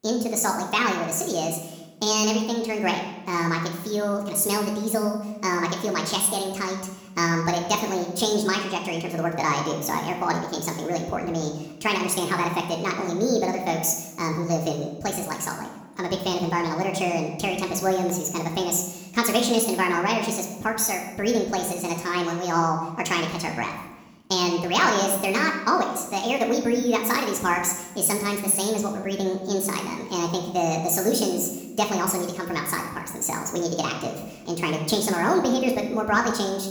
into the Salt Lake Valley, where the city is, and everything turned gray. Um, I could feel, kind of smell the diesel. Um, I could feel my chest getting tight. Um, but it definitely changed my trajectory in terms of the work that I do. So uh, air quality became something really important to me, trying to understand how that affected not only me, but other folks um, who live in places like Salt Lake. I'm a big fan of environmental literature and Terry Tempest Williams, who's kind of a famous conservationist and environmental writer. She says parks are breathing places in a time when we all are trying to catch our breath. And the reality is, they're not always. The air that we breathe outside of these parks is sometimes the same as what we're breathing inside them. And I think the, the solutions definitely also need to come from outside the parks themselves. We need to get active in trying to change some of our own behaviors, but more broadly, change